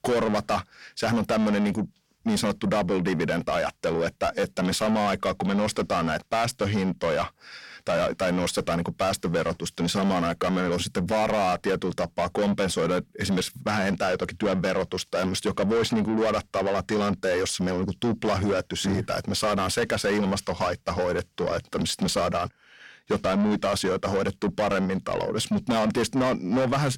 korvata, sehän on tämmöinen niinku niin sanottu double dividend-ajattelu, että, että me samaan aikaan, kun me nostetaan näitä päästöhintoja, tai nostetaan päästöverotusta, niin samaan aikaan meillä on sitten varaa tietyllä tapaa kompensoida, esimerkiksi vähentää jotakin työnverotusta, joka voisi luoda tavalla tilanteen, jossa meillä on tuplahyöty siitä, että me saadaan sekä se ilmastohaitta hoidettua, että me saadaan jotain muita asioita hoidettua paremmin taloudessa. Mutta nämä on no on, on